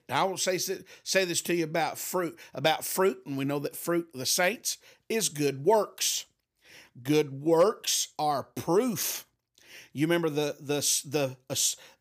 Now, I will say say this to you about fruit about fruit, and we know that fruit of the saints is good works. Good works are proof. You remember the the the